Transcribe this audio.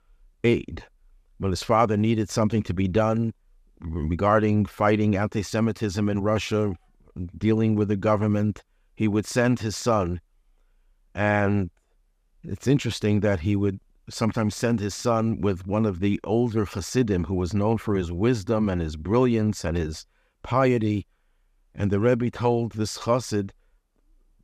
aide. When his father needed something to be done regarding fighting anti-Semitism in Russia, dealing with the government, he would send his son. And it's interesting that he would sometimes send his son with one of the older Hasidim who was known for his wisdom and his brilliance and his piety. And the Rebbe told this Chasid,